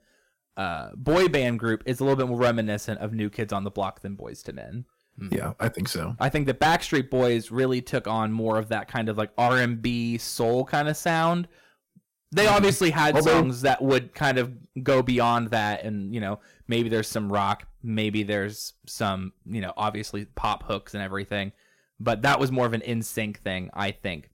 uh boy band group is a little bit more reminiscent of new kids on the block than boys to men. Mm-hmm. Yeah, I think so. I think the Backstreet Boys really took on more of that kind of like R and B soul kind of sound. They mm-hmm. obviously had Although- songs that would kind of go beyond that and, you know, maybe there's some rock, maybe there's some, you know, obviously pop hooks and everything. But that was more of an in sync thing, I think,